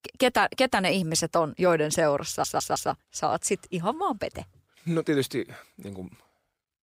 ketä, ketä ne ihmiset on, joiden seurassa saat sit ihan vaan pete. No tietysti niinku